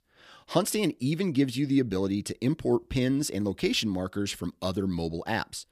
Huntstand even gives you the ability to import pins and location markers from other mobile apps.